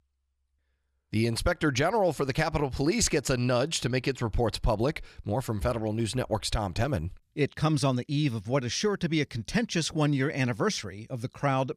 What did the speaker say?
The Inspector General for the Capitol Police gets a nudge to make its reports public. More from Federal News Network's Tom Temin. It comes on the eve of what is sure to be a contentious one year anniversary of the crowd